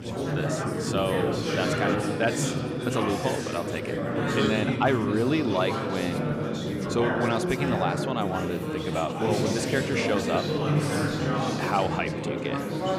this. So that's kind of that's that's a loophole, but I'll take it. And yeah. then I really like when So when I was picking the last one, I wanted to think about well, when this character shows up, how hype do you get?